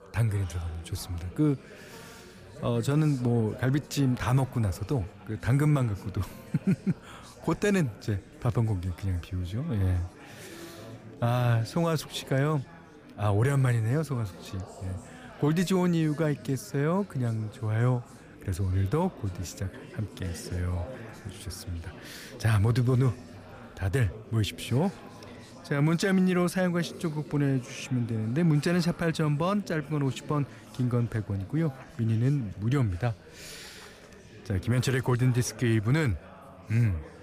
당근이 들어가면 좋습니다. 그 어, 저는 뭐, 갈비찜 다 먹고 나서도, 그 당근만 갖고도, 그 때는 이제 밥한공기 그냥 비우죠. 예. 아, 송화숙 씨가요? 아, 오랜만이네요, 송화숙 씨. 예. 골디 좋은 이유가 있겠어요? 그냥 좋아요. 그래서 오늘도 골디 시작 함께 했어요. 해주셨습니다. 자, 모두 번호 다들 모이십시오 자 문자 미니로 사용과 신청곡 보내주시면 되는데 문자는 48점 번 짧은 건5 0원긴건 100원이고요 미니는 무료입니다. 자 김현철의 골든 디스크 일부는 음,